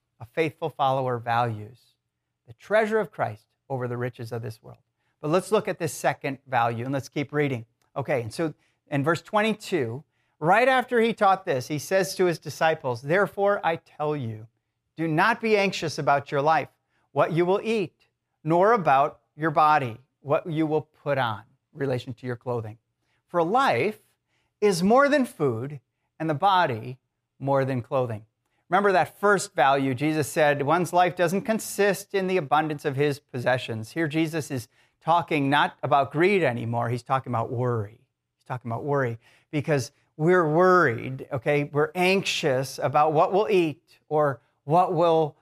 A faithful follower values the treasure of Christ over the riches of this world. But let's look at this second value and let's keep reading. Okay, and so in verse 22, right after he taught this, he says to his disciples, Therefore I tell you, do not be anxious about your life, what you will eat, nor about your body, what you will put on. Relation to your clothing. For life is more than food, and the body more than clothing. Remember that first value, Jesus said one's life doesn't consist in the abundance of his possessions. Here, Jesus is talking not about greed anymore, he's talking about worry. He's talking about worry because we're worried, okay? We're anxious about what we'll eat or what we'll